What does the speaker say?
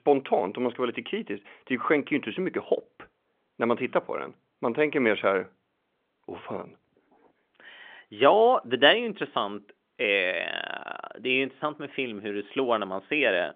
om man ska vara lite kritiskt, det skänker ju inte så mycket hopp när man tittar på den. Man tänker mer så här, åh fan. Ja, det där är ju intressant. Det är ju intressant med film hur det slår när man ser det,